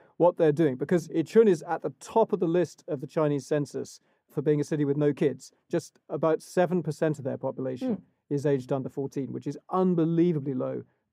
what they're doing. Because it is at the top of the list of the Chinese census for being a city with no kids. Just about seven percent of their population mm. is aged under 14, which is unbelievably low.